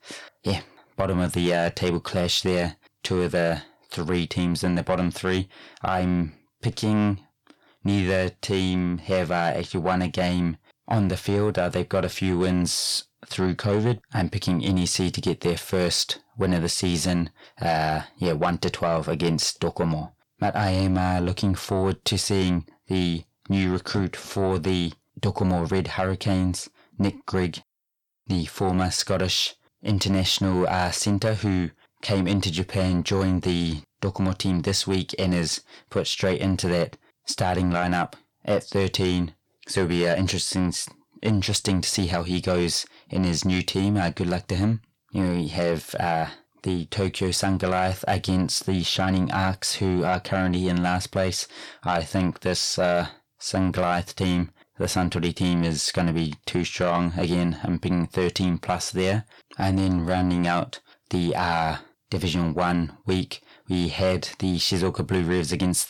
yeah, bottom of the uh, table clash there. Two of the three teams in the bottom three. I'm picking neither team have uh, actually won a game on the field. Uh, they've got a few wins. Through COVID, I'm picking NEC to get their first win of the season, uh, yeah, 1 to 12 against Dokomo. But I am, uh, looking forward to seeing the new recruit for the Dokomo Red Hurricanes, Nick Grigg, the former Scottish international uh, center who came into Japan, joined the Dokomo team this week, and is put straight into that starting lineup at 13. So it'll be an uh, interesting. Interesting to see how he goes in his new team. Uh, good luck to him. Here you know, we have uh, the Tokyo Sun Goliath against the Shining Arcs, who are currently in last place. I think this uh, Sun Goliath team, the Santori team, is going to be too strong. Again, I'm picking 13 plus there. And then rounding out the uh, Division 1 week. We had the Shizuoka Blue Revs against